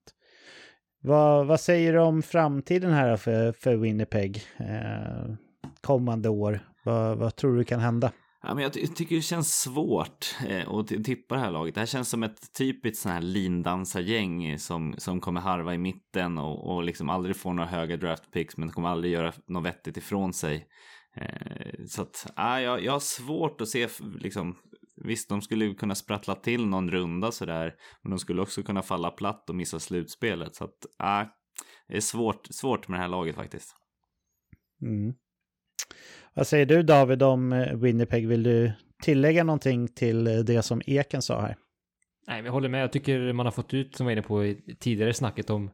Vad, vad säger du om framtiden här för, för Winnipeg eh, kommande år? Va, vad tror du kan hända? Ja, men jag ty- tycker det känns svårt eh, att tippa det här laget. Det här känns som ett typiskt så här lindansargäng som, som kommer harva i mitten och, och liksom aldrig får några höga draftpicks men kommer aldrig göra något vettigt ifrån sig. Eh, så att, ah, jag, jag har svårt att se liksom, Visst, de skulle kunna sprattla till någon runda sådär, men de skulle också kunna falla platt och missa slutspelet. Så att, äh, det är svårt, svårt med det här laget faktiskt. Mm. Vad säger du David om Winnipeg? Vill du tillägga någonting till det som Eken sa här? Nej, men jag håller med. Jag tycker man har fått ut, som vi var inne på i tidigare snacket om,